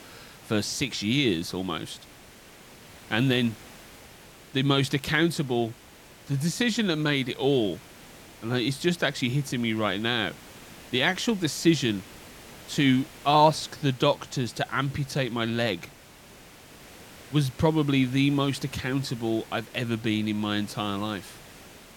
for six years almost and then the most accountable the decision that made it all and it's just actually hitting me right now the actual decision to ask the doctors to amputate my leg was probably the most accountable I've ever been in my entire life.